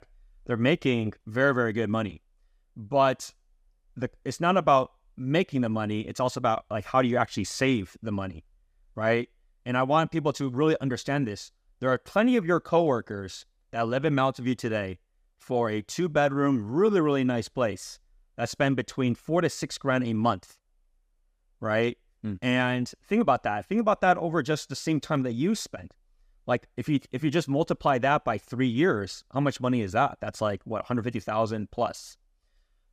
they're making very, very good money. But the, it's not about making the money; it's also about like how do you actually save the money, right? And I want people to really understand this. There are plenty of your coworkers that live in Mountain View today for a two bedroom, really, really nice place that spend between four to six grand a month, right? And think about that. Think about that over just the same time that you spent. Like if you if you just multiply that by three years, how much money is that? That's like what 150,000 plus.